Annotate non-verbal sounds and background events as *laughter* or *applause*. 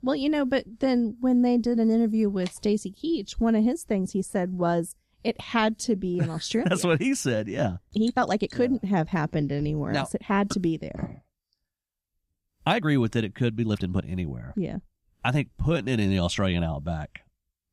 Well, you know, but then when they did an interview with Stacy Keach, one of his things he said was it had to be in Australia. *laughs* That's what he said, yeah. He felt like it couldn't yeah. have happened anywhere else. Now, it had to be there. I agree with that it. it could be lifted and put anywhere. Yeah. I think putting it in the Australian outback.